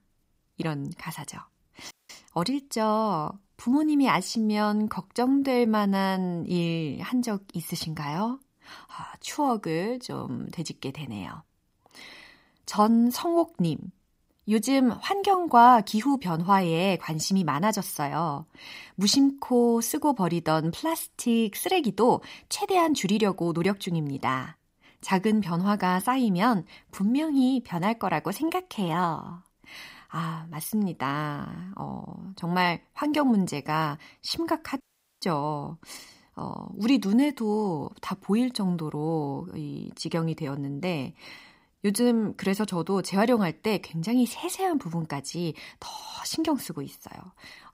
이런 가사죠. 어릴 적, 부모님이 아시면 걱정될 만한 일한적 있으신가요? 아, 추억을 좀 되짚게 되네요. 전성옥님 요즘 환경과 기후 변화에 관심이 많아졌어요. 무심코 쓰고 버리던 플라스틱 쓰레기도 최대한 줄이려고 노력 중입니다. 작은 변화가 쌓이면 분명히 변할 거라고 생각해요. 아, 맞습니다. 어, 정말 환경 문제가 심각하죠. 어, 우리 눈에도 다 보일 정도로 이 지경이 되었는데, 요즘 그래서 저도 재활용할 때 굉장히 세세한 부분까지 더 신경 쓰고 있어요.